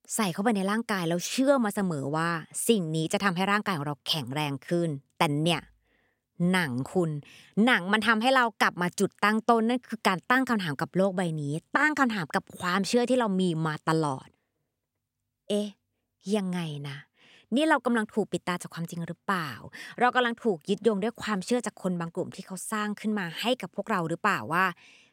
ใส่เข้าไปในร่างกายแล้วเชื่อมาเสมอว่าสิ่งนี้จะทําให้ร่างกายขเราแข็งแรงขึ้นแต่เนี่ยหนังคุณหนังมันทําให้เรากลับมาจุดตั้งตน้นนั่นคือการตั้งคําถามกับโลกใบนี้ตั้งคาถามกับความเชื่อที่เรามีมาตลอดเอ๊ะยังไงนะนี่เรากําลังถูกปิดตาจากความจริงหรือเปล่าเรากําลังถูกยึดโยงด้วยความเชื่อจากคนบางกลุ่มที่เขาสร้างขึ้นมาให้กับพวกเราหรือเปล่าว่า